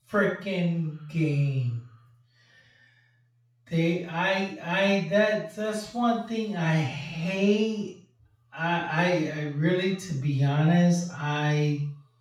game they i I, that, that's one thing i hate I, I i really to be honest i